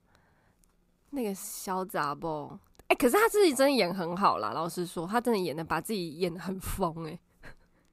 ！哦，那个潇杂不？哎、欸，可是他自己真的演很好啦。老实说，他真的演的把自己演的很疯哎、欸